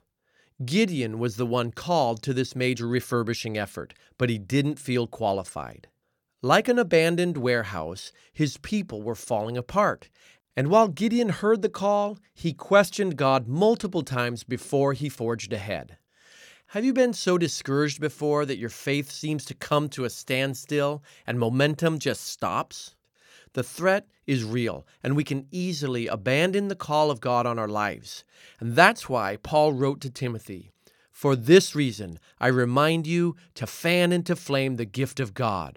Gideon was the one called to this major refurbishing effort, but he didn't feel qualified. Like an abandoned warehouse, his people were falling apart. And while Gideon heard the call, he questioned God multiple times before he forged ahead. Have you been so discouraged before that your faith seems to come to a standstill and momentum just stops? The threat is real, and we can easily abandon the call of God on our lives. And that's why Paul wrote to Timothy, For this reason, I remind you to fan into flame the gift of God.